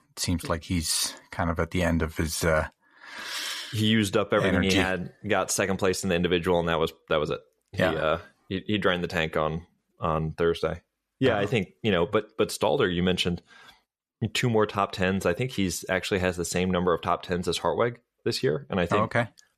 It seems like he's kind of at the end of his, uh, he used up everything energy. he had got second place in the individual. And that was, that was it. He, yeah, uh, he, he drained the tank on on Thursday. Yeah, uh-huh. I think you know, but but Stalder, you mentioned two more top tens. I think he's actually has the same number of top tens as Hartweg this year, and I think oh, okay.